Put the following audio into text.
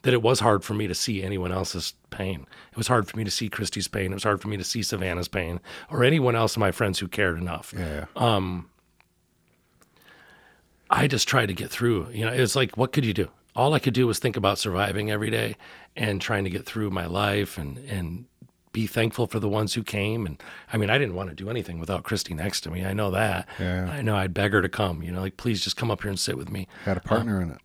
that it was hard for me to see anyone else's pain. It was hard for me to see Christy's pain, it was hard for me to see Savannah's pain or anyone else of my friends who cared enough. Yeah. Um I just tried to get through. You know, it was like what could you do? All I could do was think about surviving every day and trying to get through my life and and be thankful for the ones who came and i mean i didn't want to do anything without christy next to me i know that yeah. i know i'd beg her to come you know like please just come up here and sit with me got a partner um, in it